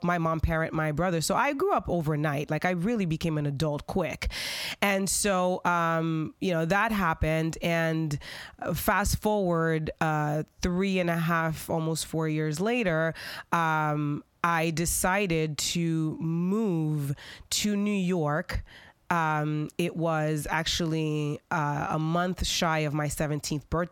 my mom parent my brother. So I grew up overnight. Like I really became an adult quick. And so, um, you know, that happened. And fast forward uh, three and a half, almost four years later, um, I decided to move to New York. Um, it was actually uh, a month shy of my 17th